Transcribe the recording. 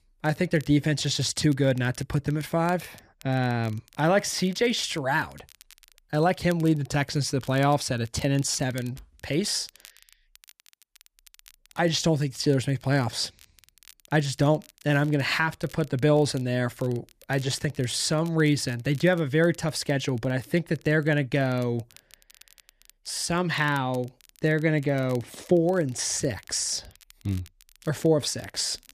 I think their defense is just too good not to put them at five. Um, I like CJ Stroud, I like him leading the Texans to the playoffs at a ten and seven pace. I just don't think the Steelers make playoffs. I just don't, and I'm going to have to put the Bills in there for. I just think there's some reason they do have a very tough schedule, but I think that they're going to go somehow. They're going to go four and six hmm. or four of six.